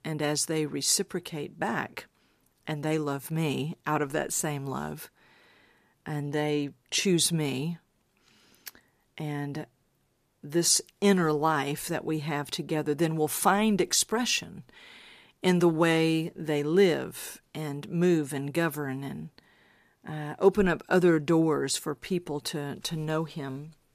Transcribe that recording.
and as they reciprocate back and they love me out of that same love and they choose me and this inner life that we have together then will find expression in the way they live and move and govern and uh, open up other doors for people to, to know Him.